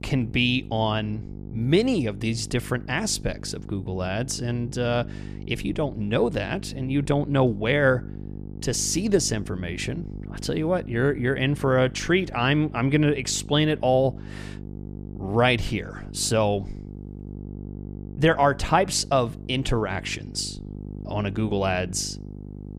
can be on many of these different aspects of Google ads, and uh, if you don't know that and you don't know where to see this information i'll tell you what you're, you're in for a treat i'm, I'm going to explain it all right here so there are types of interactions on a google ads